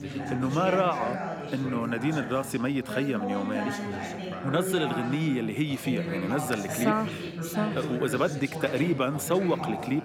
انه ما راعى انه نادين الراسي ما يتخيل من يومين ونزل الغنية اللي هي فيها يعني نزل الكليب صح صح وإذا بدك تقريبا سوق